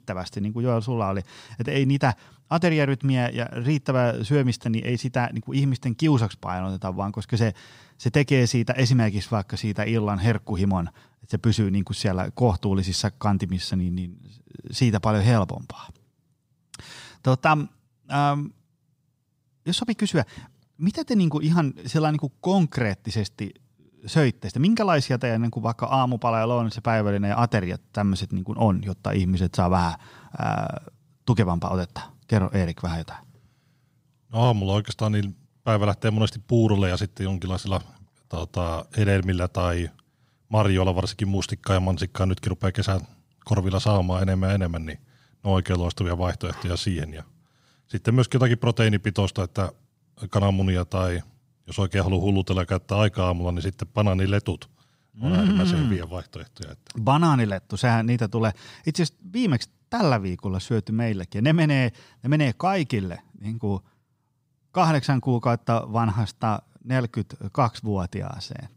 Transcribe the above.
niin kuin Joel sulla oli. Että ei niitä ateriarytmiä ja riittävää syömistä, niin ei sitä niin kuin ihmisten kiusaksi painoteta, vaan koska se, se tekee siitä esimerkiksi vaikka siitä illan herkkuhimon, että se pysyy niin kuin siellä kohtuullisissa kantimissa, niin, niin siitä paljon helpompaa. Tuota, ähm, jos sopii kysyä, mitä te niin kuin ihan sellainen niin kuin konkreettisesti Söitteistä. Minkälaisia teidän vaikka aamupala ja lounas niin se päivällinen ja ateriat tämmöiset niin on, jotta ihmiset saa vähän ää, tukevampaa otetta? Kerro Erik vähän jotain. No aamulla oikeastaan niin päivä lähtee monesti puurulle ja sitten jonkinlaisilla tuota, edelmillä tai marjoilla varsinkin mustikkaa ja mansikkaa nytkin rupeaa kesän korvilla saamaan enemmän ja enemmän, niin ne on oikein loistavia vaihtoehtoja siihen. Ja sitten myöskin jotakin proteiinipitoista, että kananmunia tai jos oikein haluaa hullutella käyttää aikaa aamulla, niin sitten banaaniletut on mä mm. hyviä vaihtoehtoja. Banaanilettu, sehän niitä tulee. Itse asiassa viimeksi tällä viikolla syöty meillekin. Ne menee, ne menee, kaikille niin kuin kahdeksan kuukautta vanhasta 42-vuotiaaseen